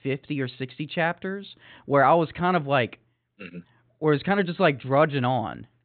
or sixty chapters where I was kind of like, mm. where it's kind of just like drudging on,